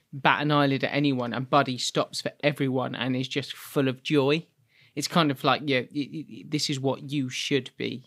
bat an eyelid at anyone, and Buddy stops for everyone and is just full of joy. It's kind of like yeah, this is what you should be.